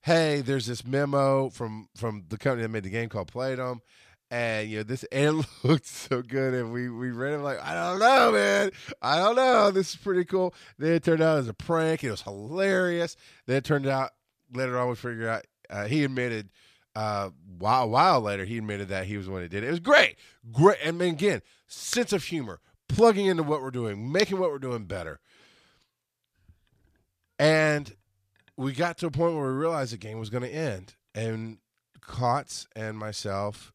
hey there's this memo from from the company that made the game called playdom and you know this, end looked so good. And we we read it like, I don't know, man, I don't know. This is pretty cool. Then it turned out as a prank. It was hilarious. Then it turned out later on we figured out. Uh, he admitted, uh, a while later, he admitted that he was the one that did it. it. was great, great. And then again, sense of humor, plugging into what we're doing, making what we're doing better. And we got to a point where we realized the game was going to end. And Kotz and myself